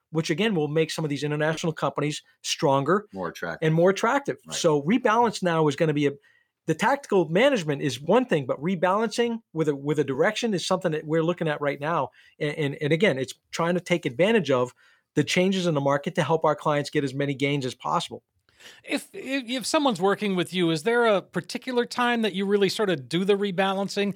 which again will make some of these international companies stronger more attractive. and more attractive right. so rebalance now is going to be a the tactical management is one thing but rebalancing with a, with a direction is something that we're looking at right now and, and, and again it's trying to take advantage of the changes in the market to help our clients get as many gains as possible if if someone's working with you, is there a particular time that you really sort of do the rebalancing,